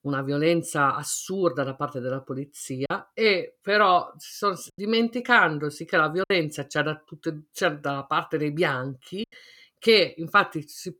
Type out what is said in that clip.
Una violenza assurda da parte della polizia e però si sono dimenticandosi che la violenza c'è da tutte, c'è dalla parte dei bianchi che infatti si